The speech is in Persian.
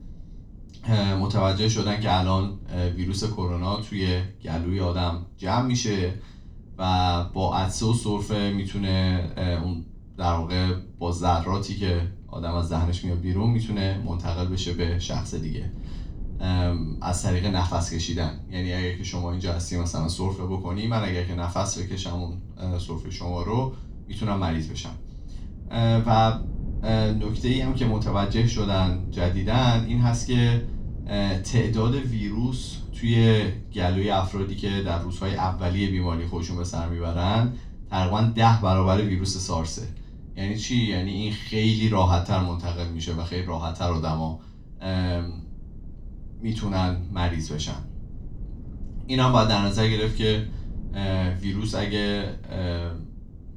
متوجه شدن که الان ویروس کرونا توی گلوی آدم جمع میشه و با عدسه و صرفه میتونه اون در واقع با ذراتی که آدم از ذهنش میاد بیرون میتونه منتقل بشه به شخص دیگه از طریق نفس کشیدن یعنی اگر که شما اینجا هستیم مثلا سرفه بکنی من اگر که نفس بکشم اون سرفه شما رو میتونم مریض بشم و نکته ای هم که متوجه شدن جدیدن این هست که تعداد ویروس توی گلوی افرادی که در روزهای اولیه بیماری خودشون به سر میبرن تقریبا ده برابر ویروس سارسه یعنی چی؟ یعنی این خیلی راحتتر منتقل میشه و خیلی راحتتر میتونن مریض بشن این هم باید در نظر گرفت که ویروس اگه